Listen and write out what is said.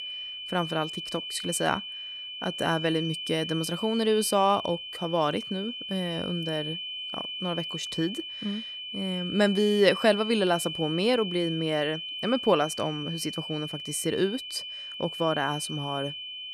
framförallt TikTok skulle jag säga. att det är väldigt mycket demonstrationer i USA och har varit nu eh, under ja, några veckors tid. Mm. Eh, men vi själva ville läsa på mer och bli mer, eh, mer pålästa om hur situationen faktiskt ser ut och vad det är som har